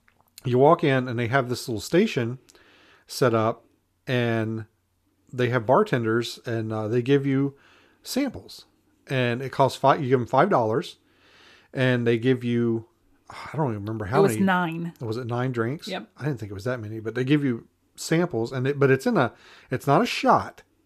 you walk in and they have this little station set up and they have bartenders and uh, they give you samples. And it costs five, you give them $5 and they give you, I don't even remember how many. It was many, nine. Was it nine drinks? Yep. I didn't think it was that many, but they give you samples, and it but it's in a, it's not a shot.